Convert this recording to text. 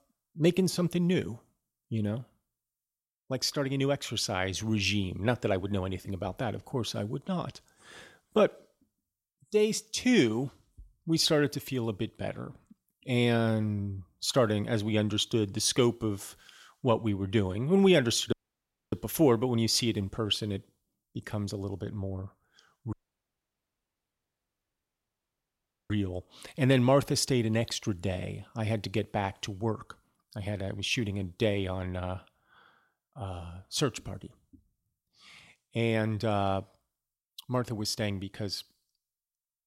making something new you know like starting a new exercise regime not that i would know anything about that of course i would not but days two we started to feel a bit better and starting as we understood the scope of what we were doing when we understood it before but when you see it in person it Becomes a little bit more real. And then Martha stayed an extra day. I had to get back to work. I, had, I was shooting a day on a uh, uh, search party. And uh, Martha was staying because